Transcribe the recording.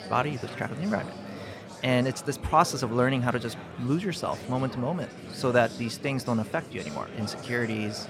your body, you lose track of the environment. And it's this process of learning how to just lose yourself moment to moment so that these things don't affect you anymore insecurities,